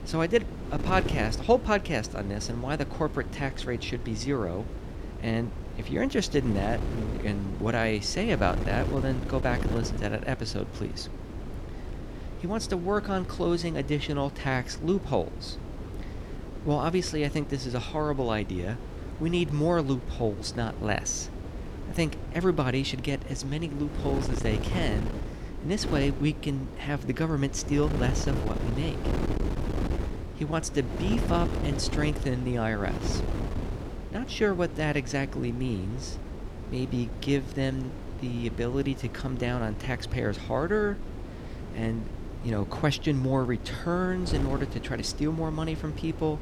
So I did a podcast, a whole podcast on this and why the corporate tax rate should be zero. And if you're interested in that and, and what I say about that, well, then go back and listen to that episode, please. He wants to work on closing additional tax loopholes well obviously i think this is a horrible idea we need more loopholes not less i think everybody should get as many loopholes as they can in this way we can have the government steal less of what we make. he wants to beef up and strengthen the irs not sure what that exactly means maybe give them the ability to come down on taxpayers harder and you know question more returns in order to try to steal more money from people